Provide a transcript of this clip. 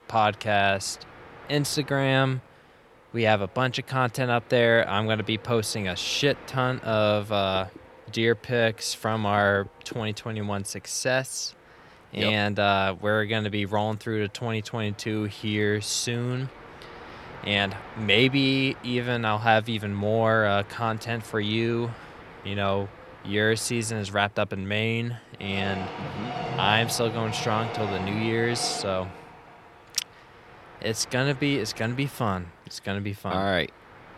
podcast, Instagram. We have a bunch of content up there. I'm going to be posting a shit ton of uh, deer pics from our 2021 success. Yep. and uh, we're going to be rolling through to 2022 here soon and maybe even i'll have even more uh, content for you you know your season is wrapped up in maine and mm-hmm. i'm still going strong until the new year's so it's going to be it's going to be fun it's going to be fun all right